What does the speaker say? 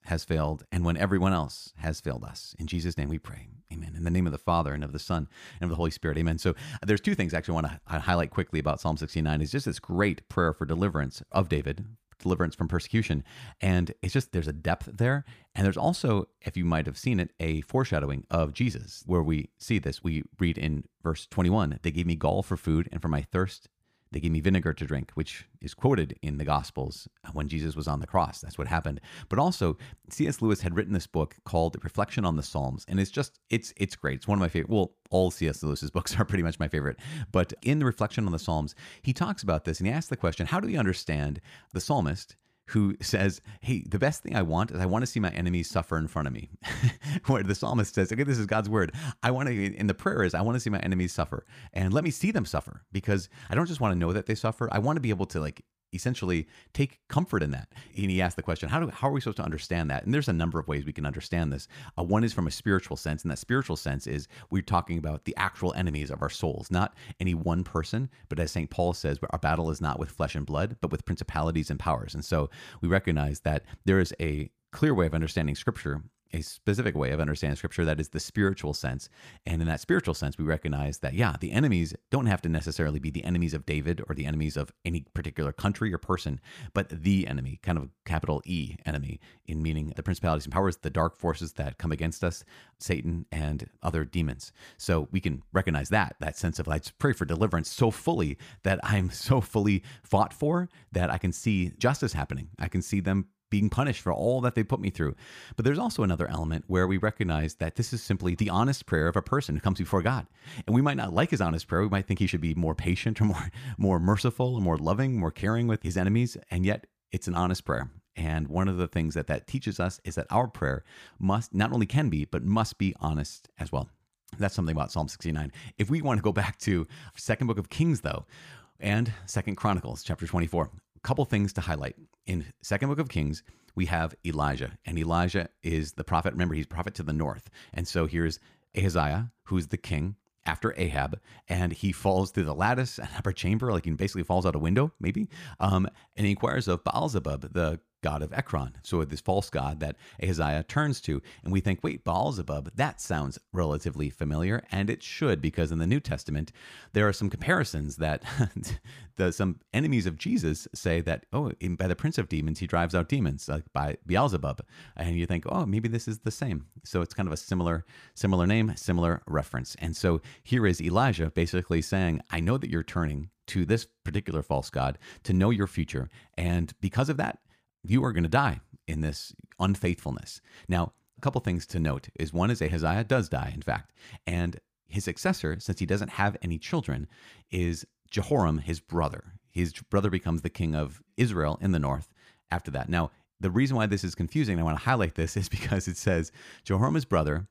has failed, and when everyone else has failed us. In Jesus' name we pray. Amen. In the name of the Father and of the Son and of the Holy Spirit. Amen. So there's two things I actually want to highlight quickly about Psalm 69 it's just this great prayer for deliverance of David, deliverance from persecution. And it's just there's a depth there. And there's also, if you might have seen it, a foreshadowing of Jesus where we see this. We read in verse 21 They gave me gall for food and for my thirst. They give me vinegar to drink, which is quoted in the Gospels when Jesus was on the cross. That's what happened. But also, C.S. Lewis had written this book called Reflection on the Psalms. And it's just, it's, it's great. It's one of my favorite. Well, all C.S. Lewis's books are pretty much my favorite. But in the Reflection on the Psalms, he talks about this and he asks the question how do we understand the psalmist? Who says, hey, the best thing I want is I wanna see my enemies suffer in front of me. Where the psalmist says, okay, this is God's word. I wanna, in the prayer, is I wanna see my enemies suffer and let me see them suffer because I don't just wanna know that they suffer, I wanna be able to, like, essentially take comfort in that and he asked the question how do how are we supposed to understand that and there's a number of ways we can understand this uh, one is from a spiritual sense and that spiritual sense is we're talking about the actual enemies of our souls not any one person but as st paul says our battle is not with flesh and blood but with principalities and powers and so we recognize that there is a clear way of understanding scripture a specific way of understanding scripture that is the spiritual sense. And in that spiritual sense, we recognize that, yeah, the enemies don't have to necessarily be the enemies of David or the enemies of any particular country or person, but the enemy, kind of capital E enemy, in meaning the principalities and powers, the dark forces that come against us, Satan and other demons. So we can recognize that, that sense of, let's pray for deliverance so fully that I'm so fully fought for that I can see justice happening. I can see them being punished for all that they put me through but there's also another element where we recognize that this is simply the honest prayer of a person who comes before god and we might not like his honest prayer we might think he should be more patient or more more merciful and more loving more caring with his enemies and yet it's an honest prayer and one of the things that that teaches us is that our prayer must not only can be but must be honest as well that's something about psalm 69 if we want to go back to second book of kings though and second chronicles chapter 24 Couple things to highlight. In second book of Kings, we have Elijah, and Elijah is the prophet. Remember he's prophet to the north. And so here's Ahaziah, who's the king, after Ahab, and he falls through the lattice and upper chamber, like he basically falls out a window, maybe. Um, and he inquires of Baalzebub the god of ekron so this false god that ahaziah turns to and we think wait baal that sounds relatively familiar and it should because in the new testament there are some comparisons that the, some enemies of jesus say that oh in, by the prince of demons he drives out demons like uh, by beelzebub and you think oh maybe this is the same so it's kind of a similar similar name similar reference and so here is elijah basically saying i know that you're turning to this particular false god to know your future and because of that you are gonna die in this unfaithfulness. Now, a couple things to note is one is Ahaziah does die, in fact, and his successor, since he doesn't have any children, is Jehoram his brother. His brother becomes the king of Israel in the north after that. Now, the reason why this is confusing, and I want to highlight this, is because it says Jehoram's brother